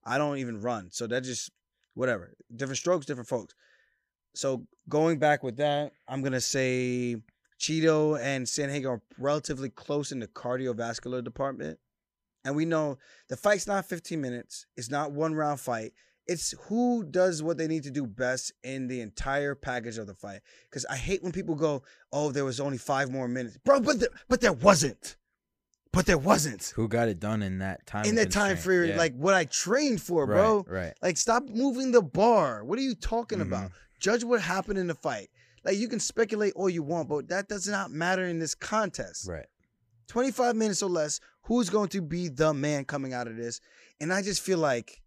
i don't even run so that just whatever different strokes different folks so going back with that i'm gonna say cheeto and Sanhagen are relatively close in the cardiovascular department and we know the fight's not 15 minutes it's not one round fight it's who does what they need to do best in the entire package of the fight. Because I hate when people go, oh, there was only five more minutes. Bro, but, the, but there wasn't. But there wasn't. Who got it done in that time In that time frame. Yeah. Like what I trained for, right, bro. Right. Like stop moving the bar. What are you talking mm-hmm. about? Judge what happened in the fight. Like you can speculate all you want, but that does not matter in this contest. Right. 25 minutes or less, who's going to be the man coming out of this? And I just feel like.